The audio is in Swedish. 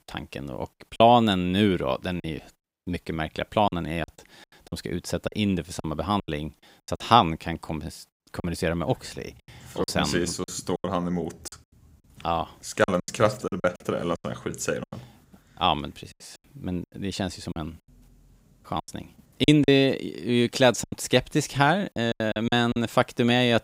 tanken Och planen nu då, den är ju mycket märklig. Planen är att de ska utsätta in det för samma behandling, så att han kan kom- kommunicera med Oxley. Och, Och sen... precis, så står han emot ja. skallens kraft eller bättre, eller jag skit säger de Ja, men precis. Men det känns ju som en chansning. Indy är ju klädsamt skeptisk här Men faktum är ju